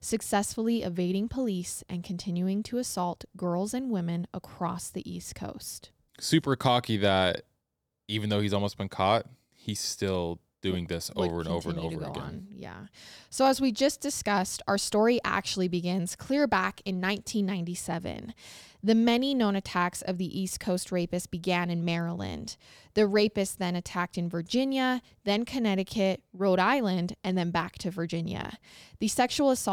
successfully evading police and continuing. To assault girls and women across the East Coast. Super cocky that even though he's almost been caught, he's still doing this over Would and over and over again. On. Yeah. So, as we just discussed, our story actually begins clear back in 1997. The many known attacks of the East Coast rapists began in Maryland. The rapists then attacked in Virginia, then Connecticut, Rhode Island, and then back to Virginia. The sexual